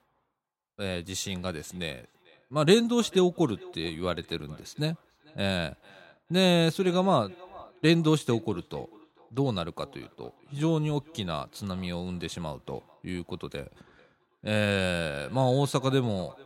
えー、地震がですね、まあ、連動して起こるって言われてるんですね。えー、でそれがまあ連動して起こると。どうなるかというと、非常に大きな津波を生んでしまうということで、えーまあ、大阪でも